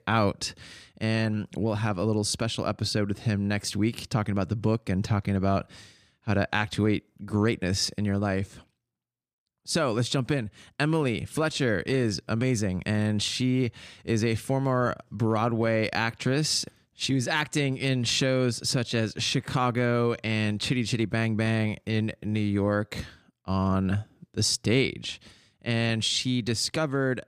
out. And we'll have a little special episode with him next week, talking about the book and talking about how to actuate greatness in your life. So let's jump in. Emily Fletcher is amazing, and she is a former Broadway actress. She was acting in shows such as Chicago and Chitty Chitty Bang Bang in New York on the stage. And she discovered